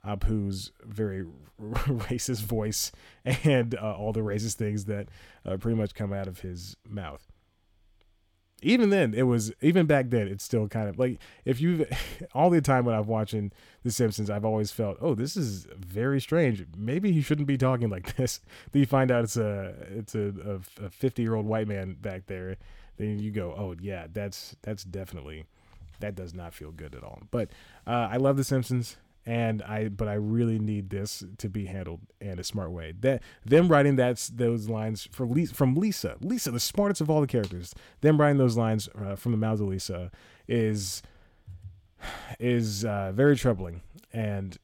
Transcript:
Apu's very racist voice and uh, all the racist things that uh, pretty much come out of his mouth. Even then, it was, even back then, it's still kind of like, if you've, all the time when i have watching The Simpsons, I've always felt, oh, this is very strange. Maybe he shouldn't be talking like this. Then you find out it's a, it's a 50 a year old white man back there. Then you go, oh yeah, that's, that's definitely, that does not feel good at all. But uh, I love The Simpsons and i but i really need this to be handled in a smart way That them writing that's those lines for from, from lisa lisa the smartest of all the characters them writing those lines uh, from the mouth of lisa is is uh, very troubling and